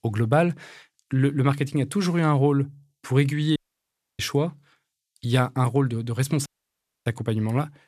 au global. Le, le marketing a toujours eu un rôle pour aiguiller des choix. Il y a un rôle de, de responsabilité cet accompagnement-là